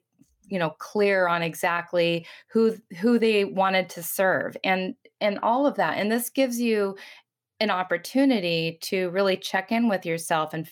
you know clear on exactly who who they wanted to serve and and all of that and this gives you an opportunity to really check in with yourself and